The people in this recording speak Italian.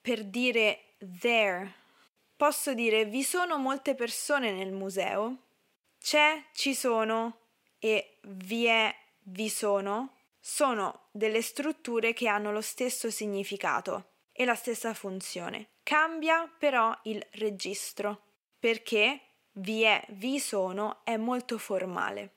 per dire there. Posso dire vi sono molte persone nel museo, c'è, ci sono e vi è, vi sono. Sono delle strutture che hanno lo stesso significato e la stessa funzione. Cambia però il registro perché vi è, vi sono è molto formale.